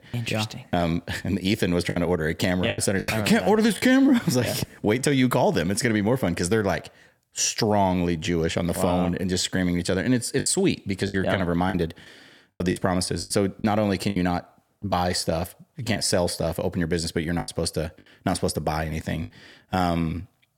Interesting. Yeah. Um, and Ethan was trying to order a camera. Yep. On like, I said, I can't that. order this camera. I was like, yeah. wait till you call them. It's going to be more fun because they're like strongly Jewish on the wow. phone and just screaming at each other. And it's, it's sweet because you're yeah. kind of reminded of these promises. And so not only can you not buy stuff, you can't sell stuff, open your business, but you're not supposed to not supposed to buy anything. Um,